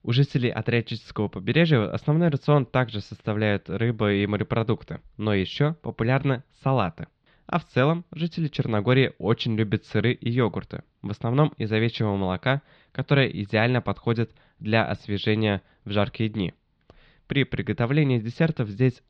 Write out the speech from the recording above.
У жителей Атриотического побережья основной рацион также составляют рыба и морепродукты, но еще популярны салаты. А в целом жители Черногории очень любят сыры и йогурты, в основном из овечьего молока, которое идеально подходит для освежения в жаркие дни. При приготовлении десертов здесь